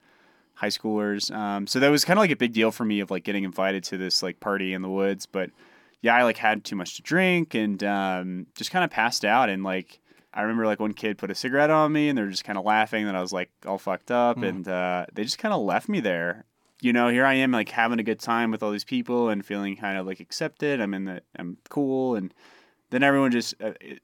high schoolers. Um, so that was kind of like a big deal for me of like getting invited to this like party in the woods. But yeah, I like had too much to drink and, um, just kind of passed out. And like, I remember like one kid put a cigarette on me and they're just kind of laughing and I was like all fucked up. Mm. And, uh, they just kind of left me there, you know, here I am like having a good time with all these people and feeling kind of like accepted. I'm in the, I'm cool. And then everyone just